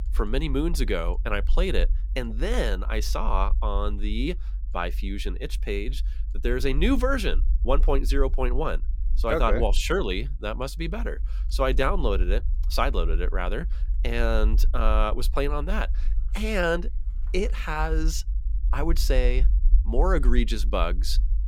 from many moons ago and i played it and then i saw on the bifusion itch page that there is a new version 1.0.1. 1. So I okay. thought, well, surely that must be better. So I downloaded it, sideloaded it rather, and uh, was playing on that. And it has, I would say, more egregious bugs